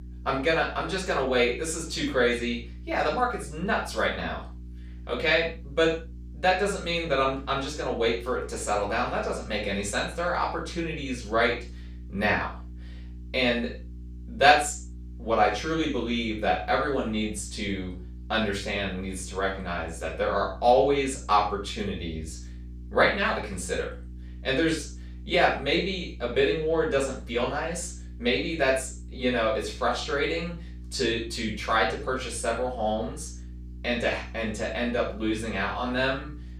I'm, gonna, I'm just gonna wait. This is too crazy. Yeah, the market's nuts right now. Okay, but that doesn't mean that I'm, I'm just gonna wait for it to settle down. That doesn't make any sense. There are opportunities right now. And that's what I truly believe that everyone needs to understand and needs to recognize that there are always opportunities right now to consider. And there's, yeah, maybe a bidding war doesn't feel nice. Maybe that's you know it's frustrating to to try to purchase several homes, and to and to end up losing out on them